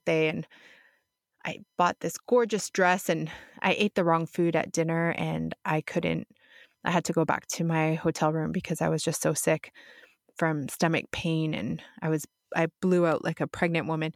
and I bought this gorgeous dress and I ate the wrong food at dinner and I couldn't I had to go back to my hotel room because I was just so sick from stomach pain and I was I blew out like a pregnant woman.